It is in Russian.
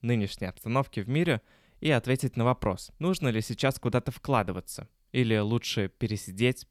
нынешней обстановки в мире и ответить на вопрос, нужно ли сейчас куда-то вкладываться или лучше пересидеть,